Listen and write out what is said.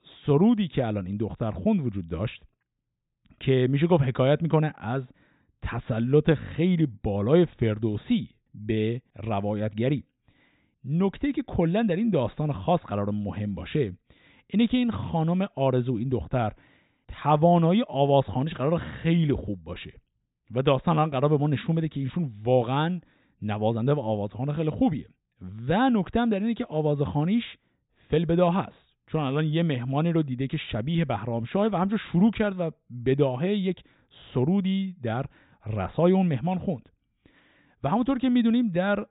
سرودی که الان این دختر خوند وجود داشت که میشه گفت حکایت میکنه از تسلط خیلی بالای فردوسی به روایتگری نکته که کلا در این داستان خاص قرار مهم باشه اینه که این خانم آرزو این دختر توانایی آوازخانش قرار خیلی خوب باشه و داستان هم قرار به ما نشون بده که اینشون واقعا نوازنده و آوازخانه خیلی خوبیه و نکته هم در اینه که آوازخوانیش فل بداهه است چون الان یه مهمانی رو دیده که شبیه بهرام شاه و همجا شروع کرد و بداهه یک سرودی در رسای اون مهمان خوند و همونطور که میدونیم در